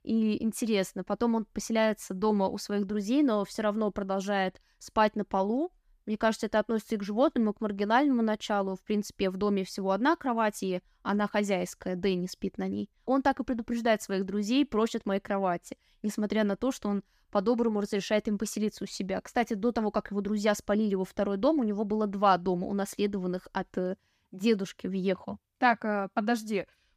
и интересно. Потом он поселяется дома у своих друзей, но все равно продолжает спать на полу, мне кажется, это относится и к животному, к маргинальному началу. В принципе, в доме всего одна кровать, и она хозяйская, не спит на ней. Он так и предупреждает своих друзей, просят моей кровати. Несмотря на то, что он по-доброму разрешает им поселиться у себя. Кстати, до того, как его друзья спалили во второй дом, у него было два дома, унаследованных от дедушки в Ехо. Так, подожди.